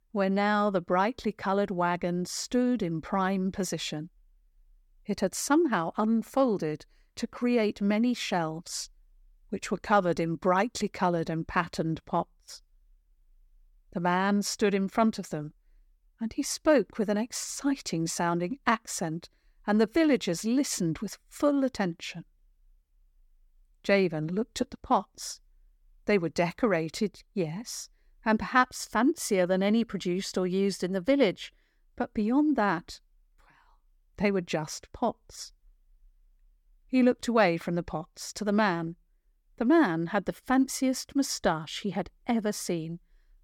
where now the brightly colored wagon stood in prime position. It had somehow unfolded to create many shelves, which were covered in brightly coloured and patterned pots. The man stood in front of them, and he spoke with an exciting sounding accent, and the villagers listened with full attention. Javan looked at the pots. They were decorated, yes, and perhaps fancier than any produced or used in the village, but beyond that, they were just pots. He looked away from the pots to the man. the man had the fanciest moustache he had ever seen,